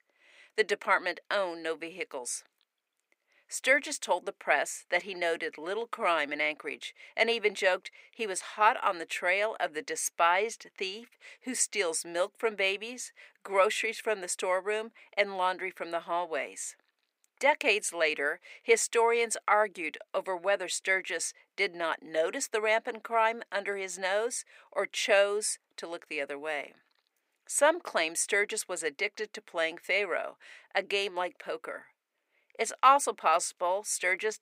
The department owned no vehicles. Sturgis told the press that he noted little crime in Anchorage and even joked he was hot on the trail of the despised thief who steals milk from babies, groceries from the storeroom, and laundry from the hallways. Decades later, historians argued over whether Sturgis did not notice the rampant crime under his nose or chose to look the other way. Some claim Sturgis was addicted to playing Pharaoh, a game like poker. It's also possible Sturgis